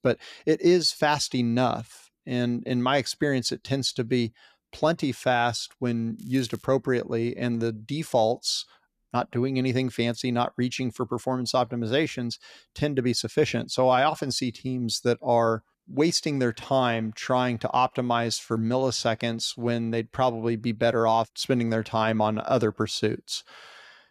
but it is fast enough. And in my experience, it tends to be plenty fast when used appropriately and the defaults. Not doing anything fancy, not reaching for performance optimizations, tend to be sufficient. So I often see teams that are wasting their time trying to optimize for milliseconds when they'd probably be better off spending their time on other pursuits.